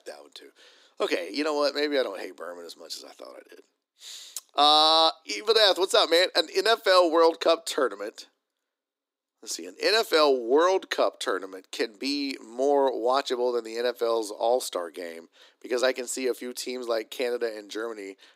that one too. Okay, you know what? Maybe I don't hate Berman as much as I thought I did. Uh Evil Death, what's up, man? An NFL World Cup tournament. Let's see, an NFL World Cup tournament can be more watchable than the NFL's All Star Game because I can see a few teams like Canada and Germany